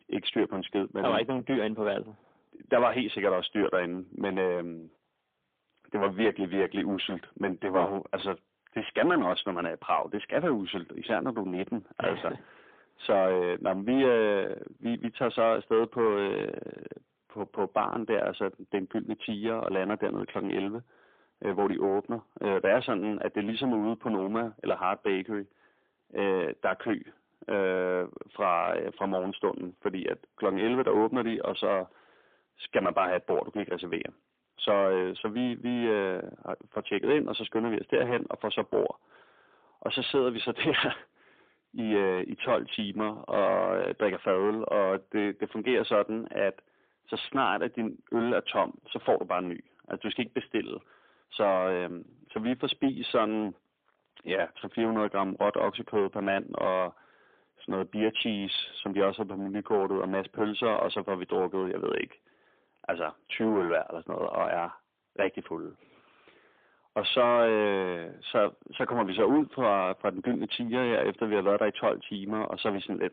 ikke styr på en skid. Men der var ikke nogen dyr inde på værelset? Der var helt sikkert også dyr derinde, men øhm, det var virkelig, virkelig uselt. Men det var jo, ja. altså det skal man også, når man er i Prag, det skal være uselt. især når du er 19. Altså. Så øh, nå, vi, øh, vi, vi tager så afsted på, øh, på, på barn der, altså den gyldne tiger, og lander dernede kl. 11 hvor de åbner. Der er sådan, at det er ligesom ude på Noma eller Hard Bakery, der er kø fra, fra morgenstunden, fordi at kl. 11, der åbner de, og så skal man bare have et bord, du kan ikke reservere. Så, så vi, vi får tjekket ind, og så skynder vi os derhen og får så bord. Og så sidder vi så der i, i 12 timer og drikker fadel, og det, det fungerer sådan, at så snart at din øl er tom, så får du bare en ny. Altså du skal ikke bestille. Så, øh, så vi får spist sådan ja, 300-400 gram råt oksekød per mand, og sådan noget beer cheese, som de også har på menukortet, og masser pølser, og så får vi drukket, jeg ved ikke, altså 20 øl hver eller sådan noget, og er rigtig fuld. Og så, øh, så, så kommer vi så ud fra, fra den gyldne tiger, ja, efter vi har været der i 12 timer, og så er vi sådan